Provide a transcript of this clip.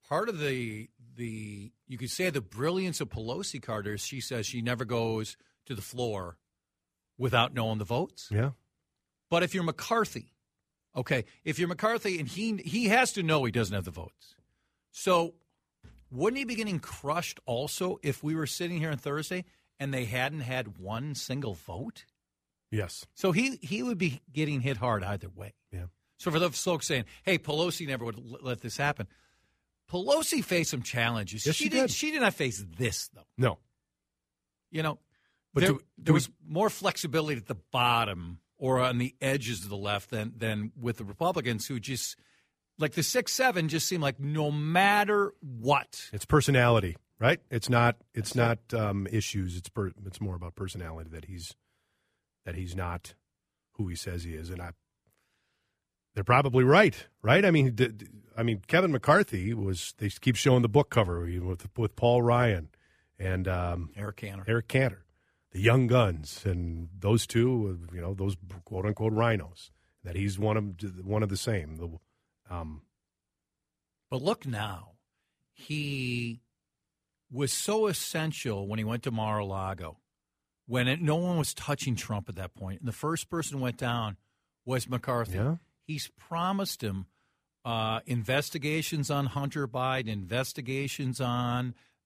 Part of the the you could say the brilliance of Pelosi Carter is she says she never goes to the floor without knowing the votes. Yeah, but if you're McCarthy, okay, if you're McCarthy and he he has to know he doesn't have the votes, so wouldn't he be getting crushed also if we were sitting here on Thursday and they hadn't had one single vote? Yes. So he he would be getting hit hard either way. Yeah. So for the folks saying hey Pelosi never would let this happen. Pelosi faced some challenges. Yes, she she didn't. Did. She did not face this though. No. You know, but there, do, there do was we... more flexibility at the bottom or on the edges of the left than than with the Republicans, who just like the six seven just seemed like no matter what. It's personality, right? It's not. It's That's not it. um, issues. It's per, it's more about personality that he's that he's not who he says he is, and I. They're probably right, right? I mean, did, I mean, Kevin McCarthy was. They keep showing the book cover with with Paul Ryan, and um, Eric Cantor. Eric Cantor, the young guns, and those two, you know, those quote unquote rhinos. That he's one of one of the same. The, um, but look now, he was so essential when he went to Mar-a-Lago, when it, no one was touching Trump at that point, and the first person who went down was McCarthy. Yeah. He's promised him uh, investigations on Hunter Biden investigations on